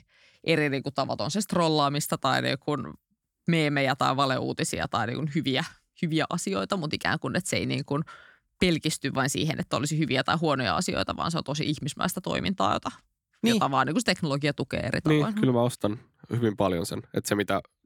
eri niin tavat, on se strollaamista tai niin kuin meemejä tai valeuutisia tai niin kuin hyviä, hyviä asioita, mutta ikään kuin et se ei niin kuin pelkisty vain siihen, että olisi hyviä tai huonoja asioita, vaan se on tosi ihmismäistä toimintaa, jota, niin. jota vaan niin kuin se teknologia tukee eri tavalla. Niin, kyllä mä ostan. Hyvin paljon sen, että se mitä,